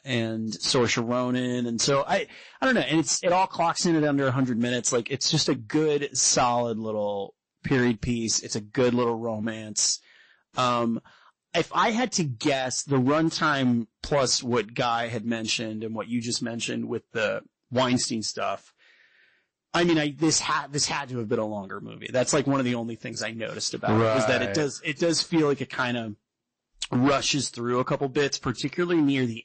and Sorcia Ronan and so i i don't know and it's it all clocks in at under 100 minutes like it's just a good solid little period piece it's a good little romance um if i had to guess the runtime plus what guy had mentioned and what you just mentioned with the weinstein stuff i mean i this had this had to have been a longer movie that's like one of the only things i noticed about right. it was that it does it does feel like it kind of rushes through a couple bits particularly near the